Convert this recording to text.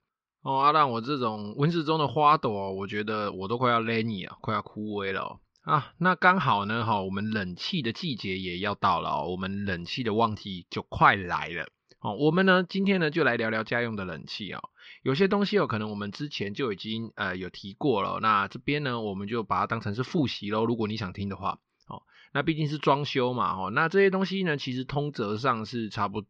。哦，阿、啊、浪，让我这种温室中的花朵、哦，我觉得我都快要勒你啊，快要枯萎了、哦、啊！那刚好呢，哈、哦，我们冷气的季节也要到了、哦，我们冷气的旺季就快来了哦。我们呢，今天呢，就来聊聊家用的冷气哦。有些东西哦，可能我们之前就已经呃有提过了，那这边呢，我们就把它当成是复习咯，如果你想听的话。哦，那毕竟是装修嘛，哈，那这些东西呢，其实通则上是差不